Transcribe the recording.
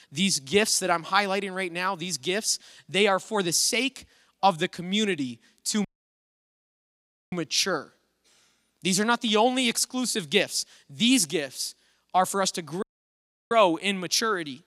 These gifts that I'm highlighting right now, these gifts, they are for the sake of the community to mature. These are not the only exclusive gifts. These gifts are for us to grow in maturity.